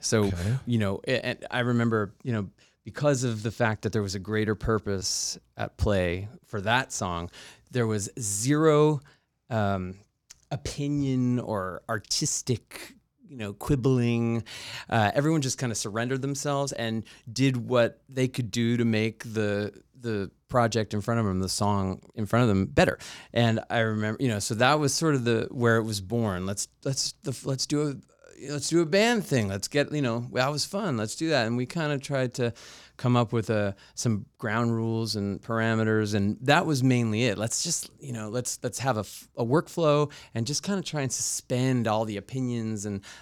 So okay, yeah. you know, it, and I remember you know because of the fact that there was a greater purpose at play for that song, there was zero um, opinion or artistic. You know, quibbling. Uh, Everyone just kind of surrendered themselves and did what they could do to make the the project in front of them, the song in front of them, better. And I remember, you know, so that was sort of the where it was born. Let's let's let's do a let's do a band thing. Let's get you know that was fun. Let's do that. And we kind of tried to. Come up with uh, some ground rules and parameters. And that was mainly it. Let's just, you know, let's let's have a, f- a workflow and just kind of try and suspend all the opinions and